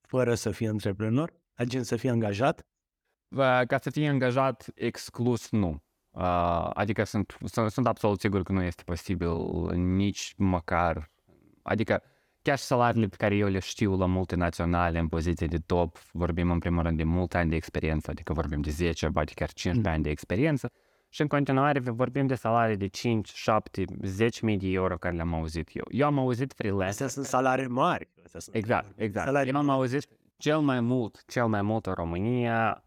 fără să fie antreprenor, Agen adică să fie angajat? Ca să fie angajat, exclus, nu. Adică sunt, sunt absolut sigur că nu este posibil nici măcar. Adică. Chiar și salariile pe care eu le știu la multinaționale în poziție de top, vorbim în primul rând de mult ani de experiență, adică vorbim de 10, poate chiar 5 mm. de ani de experiență. Și în continuare vorbim de salarii de 5, 7, 10 mii de euro care le-am auzit eu. Eu am auzit freelancer. Astea sunt salarii mari, sunt... Exact, exact. Mari. Eu am auzit cel mai mult, cel mai mult în România,